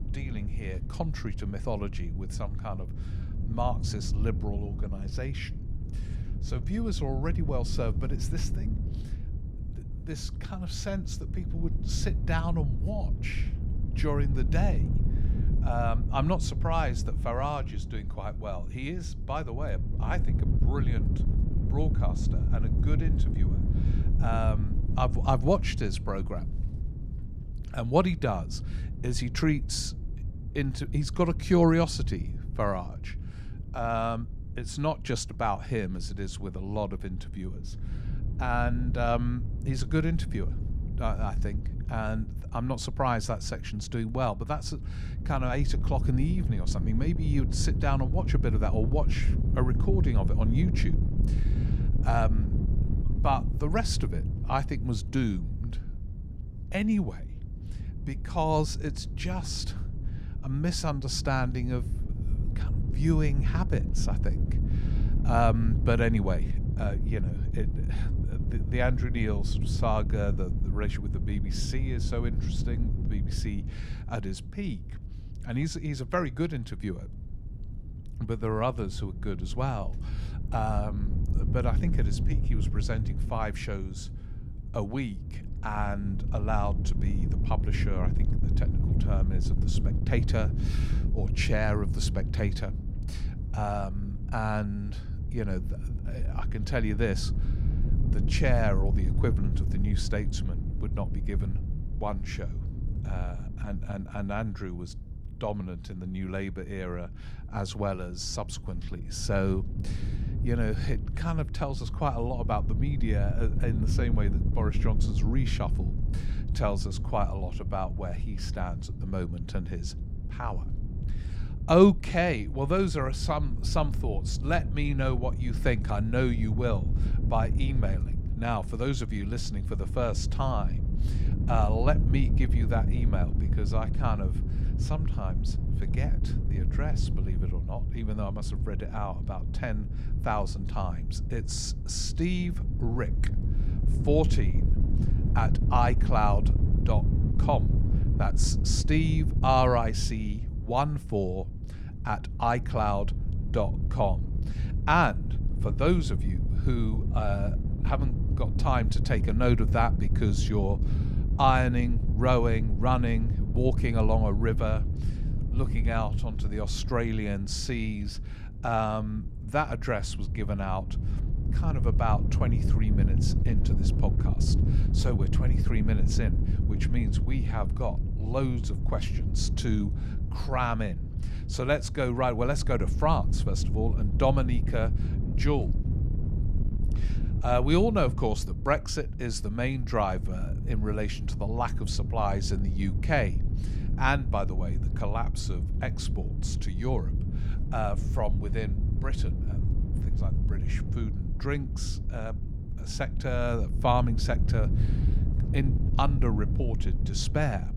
dealing here, contrary to mythology, with some kind of marxist liberal organisation. so viewers are already well served, but it's this thing. This kind of sense that people would sit down and watch during the day. Um, I'm not surprised that Farage is doing quite well. He is, by the way, a, I think a brilliant broadcaster and a good interviewer. Um, I've, I've watched his program. And what he does is he treats into, he's got a curiosity, Farage. Um, it's not just about him as it is with a lot of interviewers. And um, he's a good interviewer, I think. And I'm not surprised that section's doing well. But that's kind of eight o'clock in the evening or something. Maybe you'd sit down and watch a bit of that or watch a recording of it on YouTube. Um, but the rest of it, I think, was doomed anyway, because it's just a misunderstanding of, kind of viewing habits, I think. Um, but anyway. Uh, you know, it, the the Andrew Neil sort of saga, the, the relationship with the BBC is so interesting. The BBC at his peak, and he's, he's a very good interviewer, but there are others who are good as well. Um, but I think at his peak, he was presenting five shows a week and allowed to be the publisher, I think the technical term is, of The Spectator or chair of The Spectator. Um, and. You know, I can tell you this the chair or the equivalent of the New Statesman would not be given one show. Uh, and, and, and Andrew was dominant in the New Labour era as well as subsequently. So, you know, it kind of tells us quite a lot about the media in the same way that Boris Johnson's reshuffle tells us quite a lot about where he stands at the moment and his power. Okay, well those are some some thoughts. Let me know what you think. I know you will by emailing. Now for those of you listening for the first time, uh, let me give you that email because I kind of sometimes forget the address, believe it or not, even though I must have read it out about 10,000 times. It's Steve Rick, 14 at icloud.com. That's steve R I C 14 at iCloud.com. And for those of you who uh, haven't got time to take a note of that because you're ironing, rowing, running, walking along a river, looking out onto the Australian seas, um, that address was given out. Kind of about 23 minutes into this podcast. So we're 23 minutes in, which means we have got loads of questions to cram in. So let's go right, well, let's go to France first of all, and Dominica Jewell. Uh, we all know, of course, that Brexit is the main driver in relation to the lack of supplies in the UK. And by the way, the collapse of exports to Europe uh, from within Britain. And Things like the British food and drinks uh, sector, the farming sector, in underreported despair.